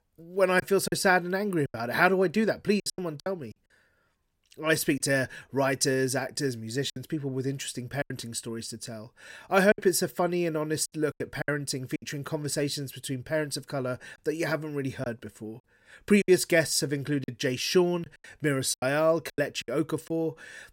when I feel so sad and angry about it. How do I do that? Please, someone tell me. I speak to writers, actors, musicians, people with interesting parenting stories to tell. I hope it's a funny and honest look at parenting featuring conversations between parents of color that you haven't really heard before. Previous guests have included Jay Sean, Mira Sayal, Kelechi Okafor,